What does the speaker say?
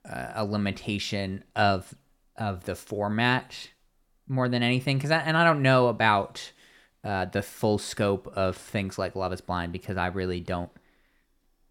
uh, a limitation of of the format more than anything. Because, I, and I don't know about uh, the full scope of things like Love Is Blind because I really don't